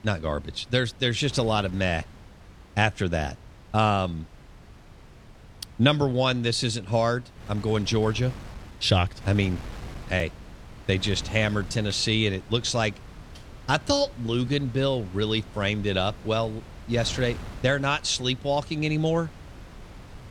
not garbage. There's there's just a lot of meh after that. Um, number one, this isn't hard. I'm going Georgia. Shocked. I mean, hey, they just hammered Tennessee, and it looks like i thought lugan bill really framed it up well yesterday they're not sleepwalking anymore